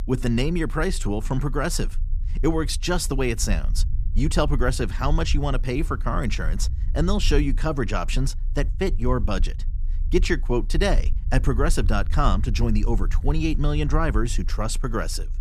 with the Name Your Price tool from Progressive. It works just the way it sounds. You tell Progressive how much you want to pay for car insurance, and they'll show you coverage options that fit your budget. Get your quote today at progressive.com to join the over 28 million drivers who trust Progressive.